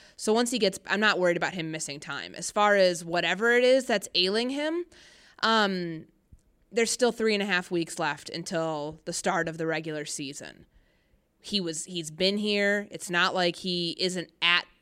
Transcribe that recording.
So once he gets, I'm not worried about him missing time as far as whatever it is that's ailing him. Um, there's still three and a half weeks left until the start of the regular season. He was, he's been here. It's not like he isn't at,